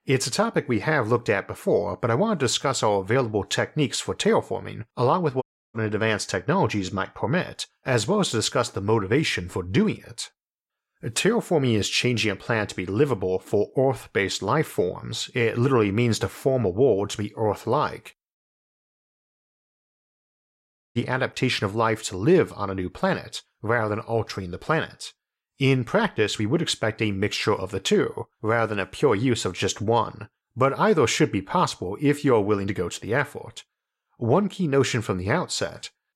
it's a topic we have looked at before but i want to discuss our available techniques for terraforming along with what certain advanced technologies might permit as well as to discuss the motivation for doing it terraforming is changing a planet to be livable for earth-based life forms it literally means to form a world to be earth-like the adaptation of life to live on a new planet, rather than altering the planet. In practice, we would expect a mixture of the two, rather than a pure use of just one, but either should be possible if you are willing to go to the effort. One key notion from the outset,